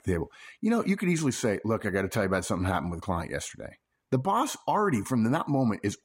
the table. You know, you could easily say, look, I got to tell you about something happened with a client yesterday. The boss already from that moment is